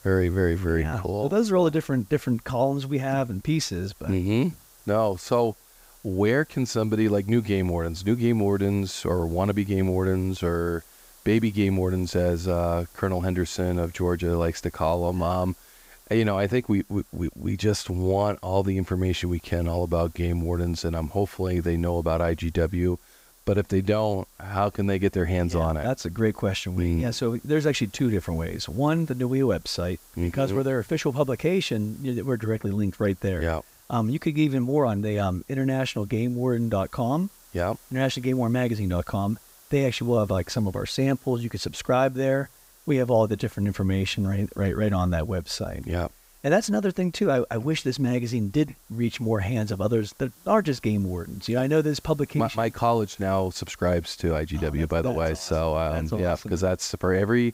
Very, very, very yeah. cool. Well those are all the different different columns we have and pieces, but mm-hmm. No, so where can somebody like new game wardens, new game wardens, or wannabe game wardens, or baby game wardens, as uh, Colonel Henderson of Georgia likes to call them, um, you know, I think we we we just want all the information we can all about game wardens, and I'm um, hopefully they know about IGW but if they don't how can they get their hands yeah, on it that's a great question we mm-hmm. yeah so there's actually two different ways one the neweu website because we're mm-hmm. their official publication we're directly linked right there yeah. um you could even more on the um com. yeah Internationalgamewardenmagazine.com. they actually will have like some of our samples you could subscribe there we have all the different information right right right on that website yeah and that's another thing, too. I, I wish this magazine did reach more hands of others, the largest game wardens. You know, I know this publication. My, my college now subscribes to IGW, oh, that's, by the that's way. Awesome. So, um, that's awesome. yeah, yeah, because that's for every